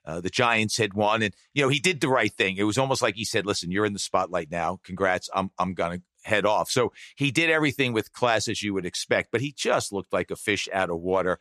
the Giants had won and you know, he did the right thing. It was almost like he said, "Listen, you're in the spotlight now. Congrats. I'm I'm going to head off." So, he did everything with class as you would expect, but he just looked like a fish out of water